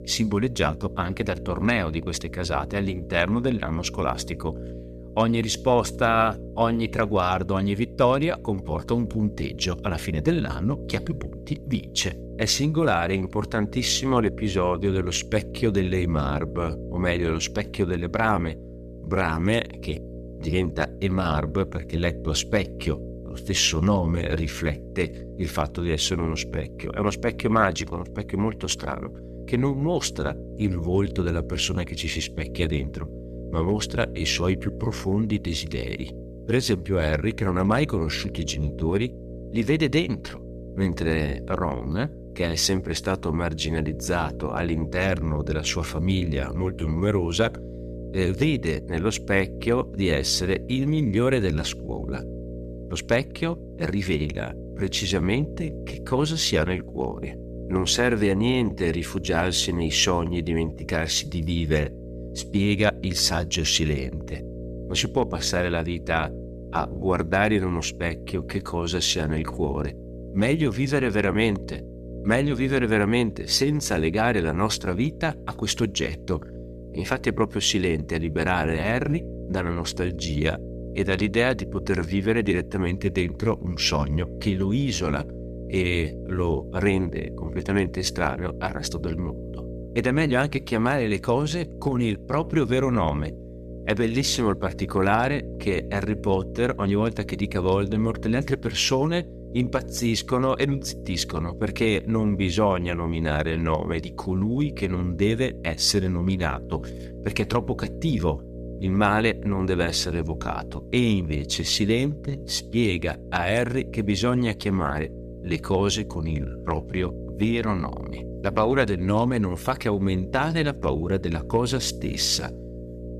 simboleggiato anche dal torneo di queste casate all'interno dell'anno scolastico. Ogni risposta, ogni traguardo, ogni vittoria comporta un punteggio. Alla fine dell'anno chi ha più punti vince. È singolare e importantissimo l'episodio dello specchio delle emarb, o meglio dello specchio delle brame. Brame che diventa emarb perché letto a specchio. Lo stesso nome riflette il fatto di essere uno specchio. È uno specchio magico, uno specchio molto strano, che non mostra il volto della persona che ci si specchia dentro, ma mostra i suoi più profondi desideri. Per esempio Harry, che non ha mai conosciuto i genitori, li vede dentro, mentre Ron, che è sempre stato marginalizzato all'interno della sua famiglia molto numerosa, vede eh, nello specchio di essere il migliore della scuola. Lo specchio rivela precisamente che cosa si ha nel cuore. Non serve a niente rifugiarsi nei sogni e dimenticarsi di vivere, spiega il saggio Silente. Non si può passare la vita a guardare in uno specchio che cosa si ha nel cuore. Meglio vivere veramente, meglio vivere veramente senza legare la nostra vita a questo oggetto. Infatti è proprio Silente a liberare Ernie dalla nostalgia ed ha l'idea di poter vivere direttamente dentro un sogno che lo isola e lo rende completamente estraneo al resto del mondo ed è meglio anche chiamare le cose con il proprio vero nome è bellissimo il particolare che Harry Potter ogni volta che dica Voldemort le altre persone impazziscono e non zittiscono perché non bisogna nominare il nome di colui che non deve essere nominato perché è troppo cattivo il male non deve essere evocato, e invece Silente spiega a Harry che bisogna chiamare le cose con il proprio vero nome. La paura del nome non fa che aumentare la paura della cosa stessa.